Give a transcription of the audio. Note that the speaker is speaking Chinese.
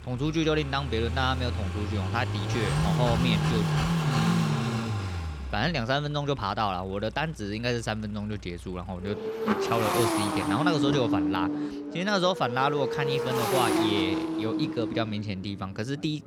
捅出去就另当别论。但他没有捅出去、哦，他的确，后面就嗯，反正两三分钟就爬到了。我的单子应该是三分钟就结束，然后我就敲了二十一点。然后那个时候就有反拉，其实那个时候反拉，如果看一分的话，也有一个比较明显的地方。可是第一